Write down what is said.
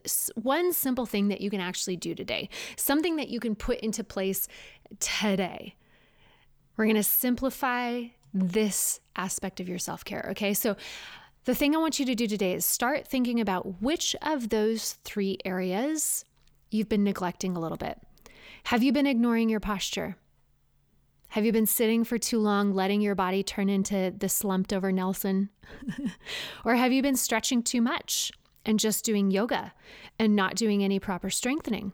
one simple thing that you can actually do today, something that you can put into place today. We're going to simplify this aspect of your self care. Okay, so the thing I want you to do today is start thinking about which of those three areas you've been neglecting a little bit. Have you been ignoring your posture? Have you been sitting for too long, letting your body turn into the slumped over Nelson? or have you been stretching too much and just doing yoga and not doing any proper strengthening?